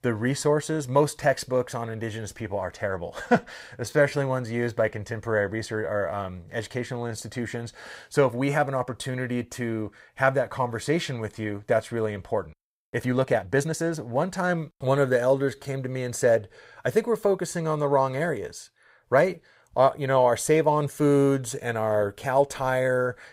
the resources most textbooks on indigenous people are terrible especially ones used by contemporary research or, um, educational institutions so if we have an opportunity to have that conversation with you that's really important if you look at businesses one time one of the elders came to me and said i think we're focusing on the wrong areas right uh, you know our save on foods and our cal tire